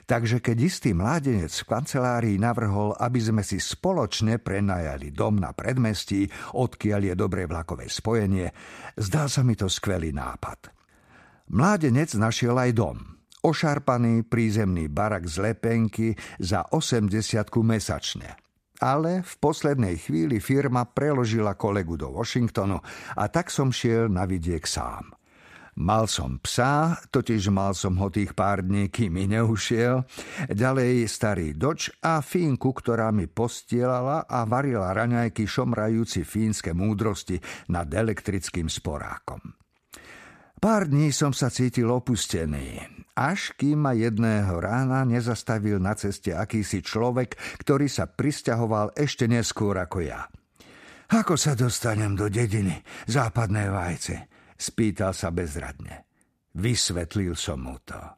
takže keď istý mládenec v kancelárii navrhol, aby sme si spoločne prenajali dom na predmestí, odkiaľ je dobré vlakové spojenie, zdá sa mi to skvelý nápad. Mládenec našiel aj dom. Ošarpaný prízemný barak z Lepenky za 80 mesačne. Ale v poslednej chvíli firma preložila kolegu do Washingtonu a tak som šiel na vidiek sám. Mal som psa, totiž mal som ho tých pár dní, kým mi neušiel, ďalej starý doč a fínku, ktorá mi postielala a varila raňajky šomrajúci fínske múdrosti nad elektrickým sporákom. Pár dní som sa cítil opustený, až kým ma jedného rána nezastavil na ceste akýsi človek, ktorý sa pristahoval ešte neskôr ako ja. Ako sa dostanem do dediny, západné vajce? Spýtal sa bezradne. Vysvetlil som mu to.